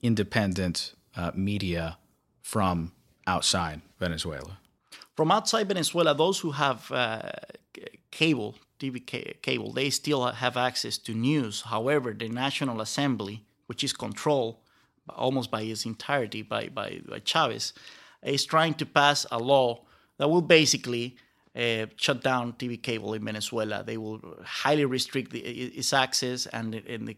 independent uh, media from outside Venezuela? From outside Venezuela, those who have. Uh, Cable, TV cable, they still have access to news. However, the National Assembly, which is controlled almost by its entirety by by, by Chavez, is trying to pass a law that will basically uh, shut down TV cable in Venezuela. They will highly restrict the, its access and in the,